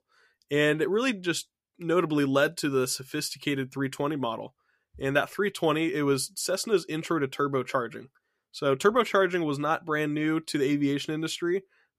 and it really just notably led to the sophisticated 320 model. And that 320, it was Cessna's intro to turbocharging. So turbocharging was not brand new to the aviation industry,